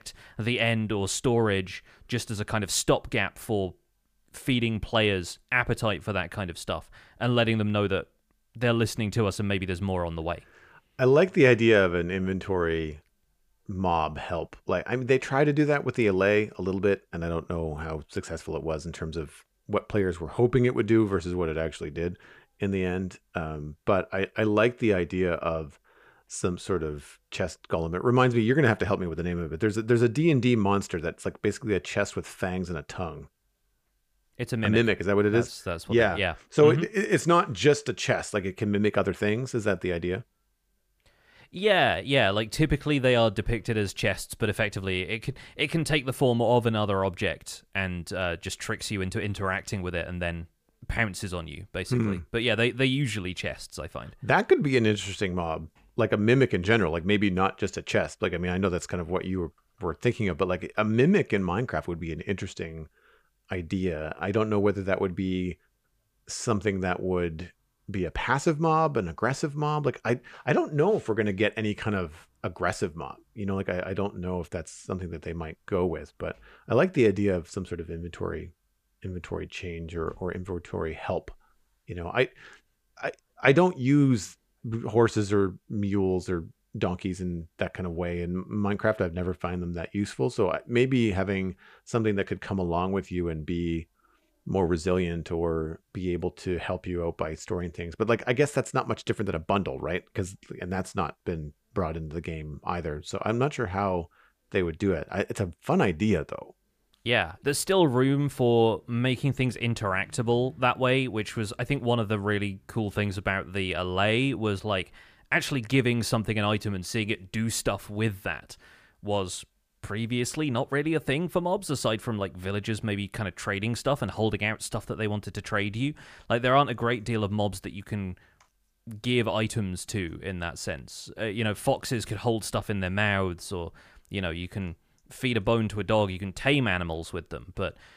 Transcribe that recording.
the end or storage just as a kind of stopgap for feeding players appetite for that kind of stuff and letting them know that they're listening to us and maybe there's more on the way. I like the idea of an inventory Mob help, like I mean, they tried to do that with the LA a little bit, and I don't know how successful it was in terms of what players were hoping it would do versus what it actually did in the end. Um, but I I like the idea of some sort of chest golem. It reminds me, you're going to have to help me with the name of it. There's a, there's a D and monster that's like basically a chest with fangs and a tongue. It's a mimic. A mimic. Is that what it is? That's, that's what yeah. Yeah. So mm-hmm. it, it's not just a chest. Like it can mimic other things. Is that the idea? yeah yeah like typically they are depicted as chests but effectively it can it can take the form of another object and uh just tricks you into interacting with it and then pounces on you basically mm. but yeah they they usually chests i find that could be an interesting mob like a mimic in general like maybe not just a chest like i mean i know that's kind of what you were thinking of but like a mimic in minecraft would be an interesting idea i don't know whether that would be something that would be a passive mob, an aggressive mob. Like, I, I don't know if we're going to get any kind of aggressive mob, you know? Like, I, I don't know if that's something that they might go with, but I like the idea of some sort of inventory, inventory change or or inventory help. You know, I, I I, don't use horses or mules or donkeys in that kind of way in Minecraft. I've never found them that useful. So maybe having something that could come along with you and be, more resilient or be able to help you out by storing things, but like, I guess that's not much different than a bundle, right? Because and that's not been brought into the game either, so I'm not sure how they would do it. I, it's a fun idea, though. Yeah, there's still room for making things interactable that way, which was, I think, one of the really cool things about the allay was like actually giving something an item and seeing it do stuff with that was. Previously, not really a thing for mobs aside from like villagers, maybe kind of trading stuff and holding out stuff that they wanted to trade you. Like, there aren't a great deal of mobs that you can give items to in that sense. Uh, you know, foxes could hold stuff in their mouths, or you know, you can feed a bone to a dog, you can tame animals with them, but